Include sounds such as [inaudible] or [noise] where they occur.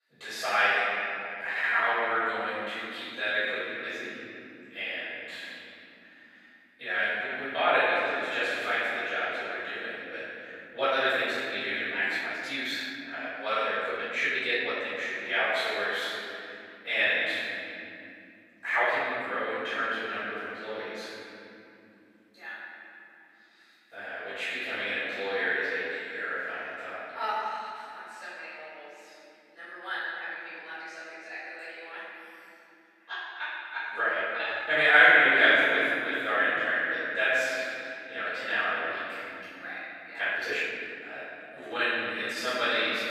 decide how we're going to keep that equipment busy and you know, we bought it because it was justified for the jobs that we're doing. But what other things can we do to maximize its use? Uh, what other equipment should we get? What things should we outsource? And how can we grow in terms of number of employees? Yeah. Uh, which becoming an employer is a terrifying thought. Oh, on so many levels. Number one, having people not do stuff exactly like you want. [laughs] [laughs] right. I mean, I already do have with, with our intern, but that's you know a ten hour a week right. yeah. kind of position. Uh, when it's somebody's